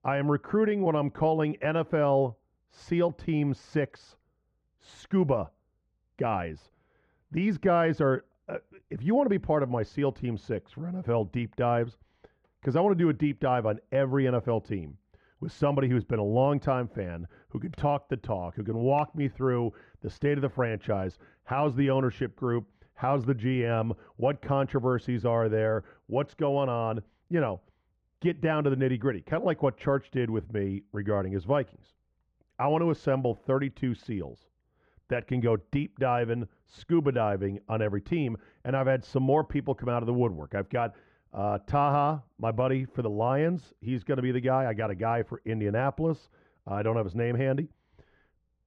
I am recruiting what I'm calling NFL. SEAL Team Six scuba guys. These guys are, uh, if you want to be part of my SEAL Team Six for NFL deep dives, because I want to do a deep dive on every NFL team with somebody who's been a longtime fan, who can talk the talk, who can walk me through the state of the franchise. How's the ownership group? How's the GM? What controversies are there? What's going on? You know, get down to the nitty gritty, kind of like what Church did with me regarding his Vikings. I want to assemble 32 SEALs that can go deep diving, scuba diving on every team. And I've had some more people come out of the woodwork. I've got uh, Taha, my buddy for the Lions. He's going to be the guy. I got a guy for Indianapolis. I don't have his name handy.